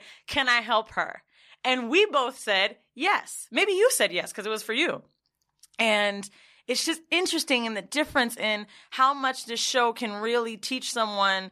can i help her and we both said yes maybe you said yes because it was for you and it's just interesting in the difference in how much this show can really teach someone